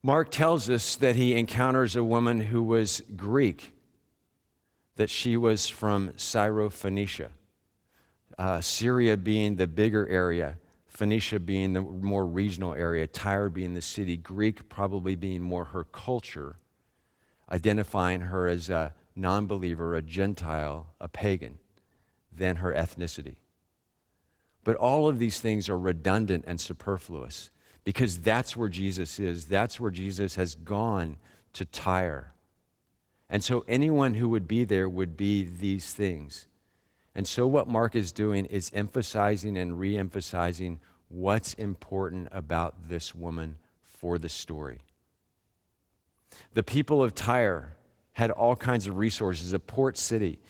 mark tells us that he encounters a woman who was greek that she was from syrophoenicia uh, syria being the bigger area Phoenicia being the more regional area, Tyre being the city, Greek probably being more her culture, identifying her as a non believer, a Gentile, a pagan, than her ethnicity. But all of these things are redundant and superfluous because that's where Jesus is. That's where Jesus has gone to Tyre. And so anyone who would be there would be these things. And so what Mark is doing is emphasizing and re emphasizing. What's important about this woman for the story? The people of Tyre had all kinds of resources, a port city.